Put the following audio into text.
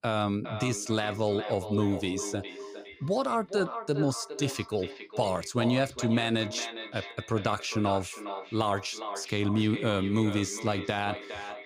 um, this level of movies. What are the, the most difficult parts when you have to manage a, a production of large scale mu- uh, movies like that